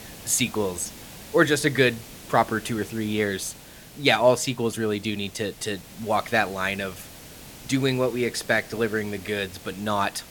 sequels or just a good proper 2 or 3 years. Yeah, all sequels really do need to to walk that line of doing what we expect, delivering the goods, but not